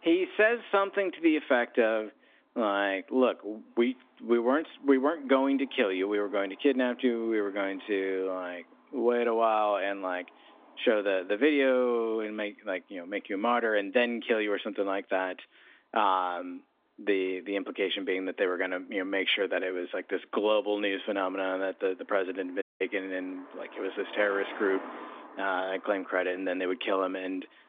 he says something to the effect of like look we we weren't we weren't going to kill you we were going to kidnap you we were going to like wait a while and like show the the video and make like you know make you a martyr and then kill you or something like that um the, the implication being that they were going to you know make sure that it was like this global news phenomenon that the, the president had been taken and like it was this terrorist group uh, that claimed credit and then they would kill him. And